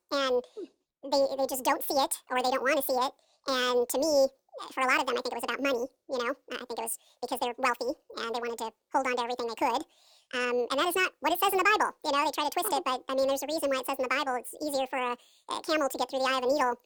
and mm. they they just don't see it or they don't want to see it and to me for a lot of them I think it was about money you know i think it was because they're wealthy and they wanted to hold on to everything they could um and that is not what it says in the bible you know they try to twist exactly. it but i mean there's a reason why it says in the bible it's easier for a, a camel to get through the eye of a needle